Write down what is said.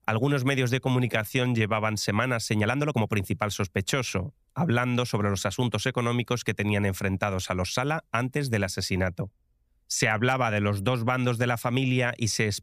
Algunos medios de comunicación llevaban semanas señalándolo como principal sospechoso, hablando sobre los asuntos económicos que tenían enfrentados a los Sala antes del asesinato. Se hablaba de los dos bandos de la familia y se